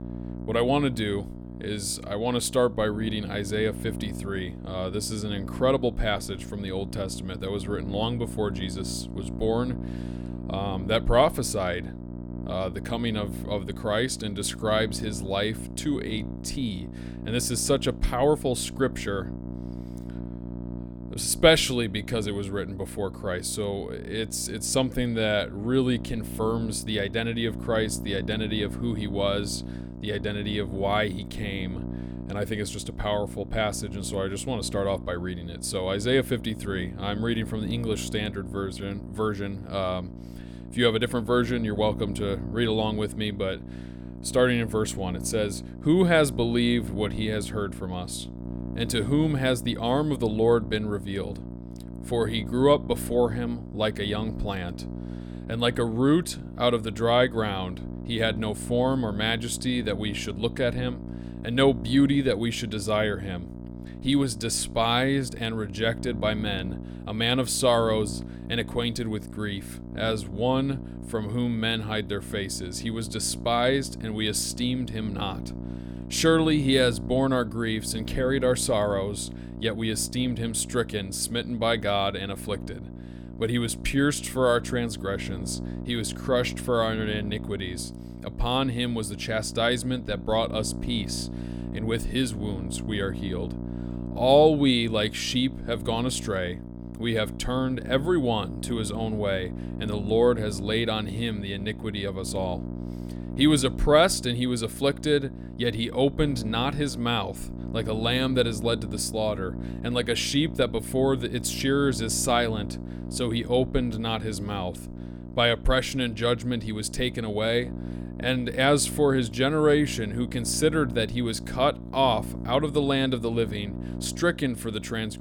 what I want to do. Is I want to start by reading Isaiah 53. Uh, this is an incredible passage from the Old Testament that was written long before Jesus was born, um, that prophesied uh, the coming of of the Christ and describes His life to a T. And this is such a powerful scripture, especially because it was written before Christ. So it's it's something that really confirms the identity of Christ, the identity of who He was the identity of why he came and i think it's just a powerful passage and so i just want to start off by reading it so isaiah 53 i'm reading from the english standard version version um, if you have a different version you're welcome to read along with me but starting in verse one it says who has believed what he has heard from us and to whom has the arm of the lord been revealed for he grew up before him like a young plant and like a root out of the dry ground he had no form or majesty that we should look at him, and no beauty that we should desire him. He was despised and rejected by men, a man of sorrows and acquainted with grief, as one from whom men hide their faces. He was despised, and we esteemed him not. Surely he has borne our griefs and carried our sorrows, yet we esteemed him stricken, smitten by God, and afflicted. But he was pierced for our transgressions. He was crushed for our iniquities. Upon him was the chastisement that brought us peace, and with his wounds we are healed. All we, like sheep, have gone astray. We have turned every one to his own way, and the Lord has laid on him the iniquity of us all. He was oppressed and he was afflicted, yet he opened not his mouth, like a lamb that is led to the slaughter, and like a sheep that before the, its shearers is silent. So he opened not his mouth. By oppression and judgment he was taken away. And as for his generation, who considered that he was cut off out of the land of the living, stricken for the